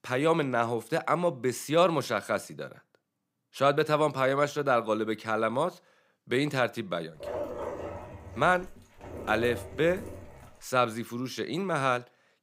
پیام نهفته اما بسیار مشخصی دارند. شاید بتوان پیامش را در قالب کلمات به این ترتیب بیان کرد. من الف به، سبزی فروش این محل